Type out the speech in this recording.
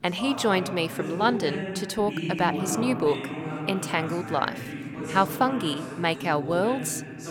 and he joined me from London to talk about his new book, Entangled Life How Fungi Make Our Worlds,